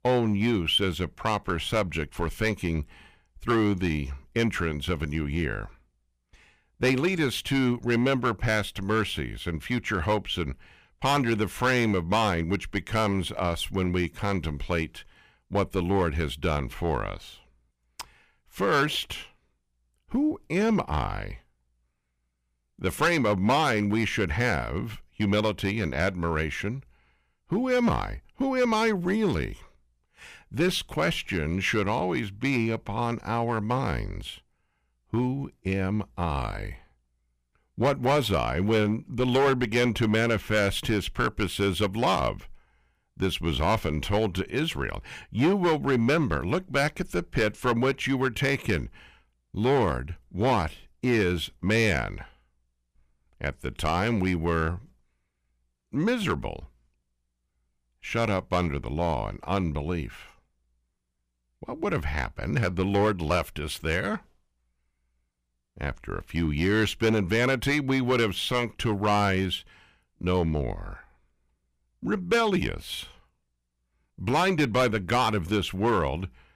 own use as a proper subject for thinking through the entrance of a new year. They lead us to remember past mercies and future hopes and ponder the frame of mind which becomes us when we contemplate what the Lord has done for us. First, who am I? The frame of mind we should have humility and admiration. Who am I? Who am I really? This question should always be upon our minds Who am I? What was I when the Lord began to manifest His purposes of love? This was often told to Israel. You will remember, look back at the pit from which you were taken. Lord, what is man? At the time we were miserable, shut up under the law and unbelief. What would have happened had the Lord left us there? After a few years spent in vanity, we would have sunk to rise no more, rebellious, blinded by the God of this world.